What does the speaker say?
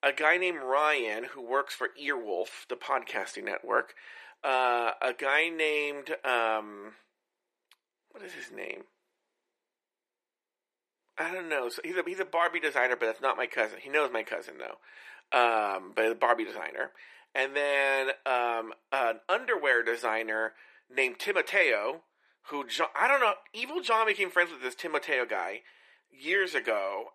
a guy named Ryan, who works for Earwolf, the podcasting network, uh, a guy named, um, what is his name? I don't know. So he's a he's a Barbie designer, but that's not my cousin. He knows my cousin, though. Um, but a Barbie designer. And then, um, an underwear designer named Timoteo, who John, I don't know. Evil John became friends with this Timoteo guy years ago.